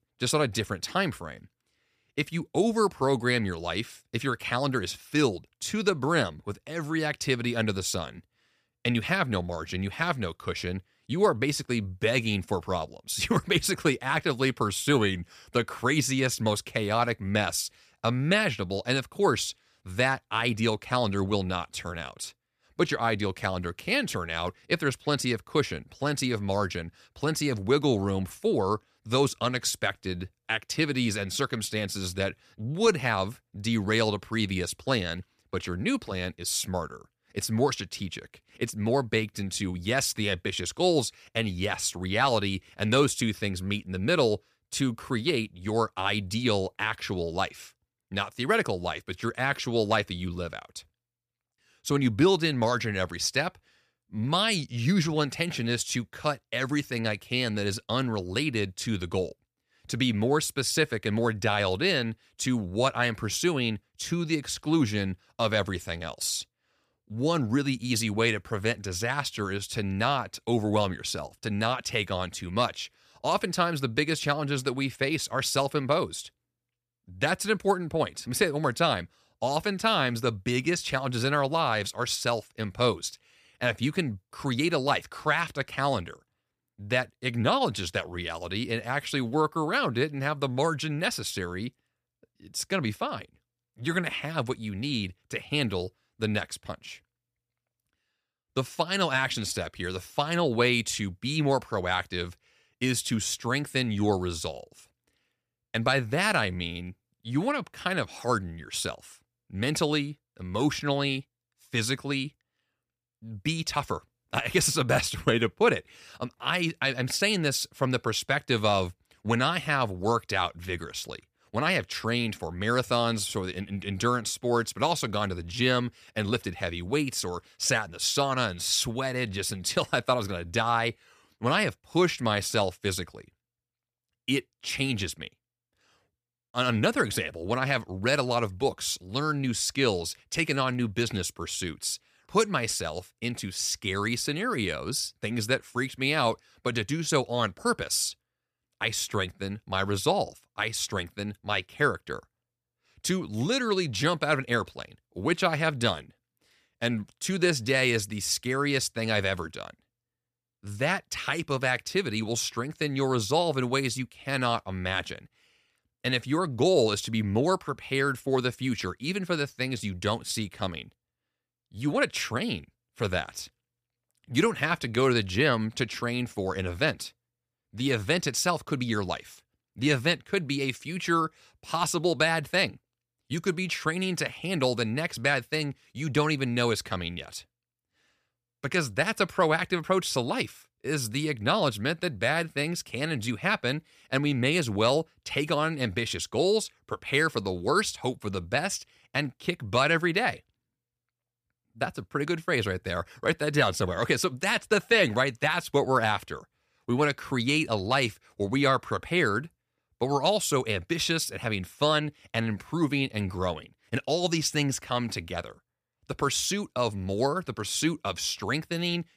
just on a different time frame. If you overprogram your life, if your calendar is filled to the brim with every activity under the sun, and you have no margin, you have no cushion, you are basically begging for problems. You are basically actively pursuing the craziest, most chaotic mess imaginable. And of course, that ideal calendar will not turn out. But your ideal calendar can turn out if there's plenty of cushion, plenty of margin, plenty of wiggle room for those unexpected activities and circumstances that would have derailed a previous plan. But your new plan is smarter. It's more strategic. It's more baked into, yes, the ambitious goals and, yes, reality. And those two things meet in the middle to create your ideal actual life, not theoretical life, but your actual life that you live out. So, when you build in margin at every step, my usual intention is to cut everything I can that is unrelated to the goal, to be more specific and more dialed in to what I am pursuing to the exclusion of everything else. One really easy way to prevent disaster is to not overwhelm yourself, to not take on too much. Oftentimes, the biggest challenges that we face are self imposed. That's an important point. Let me say it one more time. Oftentimes, the biggest challenges in our lives are self imposed. And if you can create a life, craft a calendar that acknowledges that reality and actually work around it and have the margin necessary, it's going to be fine. You're going to have what you need to handle the next punch. The final action step here, the final way to be more proactive, is to strengthen your resolve. And by that, I mean you want to kind of harden yourself mentally, emotionally, physically, be tougher. I guess it's the best way to put it. Um, I, I I'm saying this from the perspective of when I have worked out vigorously, when I have trained for marathons or sort of endurance sports, but also gone to the gym and lifted heavy weights or sat in the sauna and sweated just until I thought I was gonna die, when I have pushed myself physically, it changes me. Another example, when I have read a lot of books, learned new skills, taken on new business pursuits, put myself into scary scenarios, things that freaked me out, but to do so on purpose, I strengthen my resolve. I strengthen my character. To literally jump out of an airplane, which I have done, and to this day is the scariest thing I've ever done, that type of activity will strengthen your resolve in ways you cannot imagine. And if your goal is to be more prepared for the future, even for the things you don't see coming, you want to train for that. You don't have to go to the gym to train for an event. The event itself could be your life, the event could be a future possible bad thing. You could be training to handle the next bad thing you don't even know is coming yet. Because that's a proactive approach to life, is the acknowledgement that bad things can and do happen. And we may as well take on ambitious goals, prepare for the worst, hope for the best, and kick butt every day. That's a pretty good phrase right there. Write that down somewhere. Okay, so that's the thing, right? That's what we're after. We wanna create a life where we are prepared, but we're also ambitious and having fun and improving and growing. And all these things come together. The pursuit of more, the pursuit of strengthening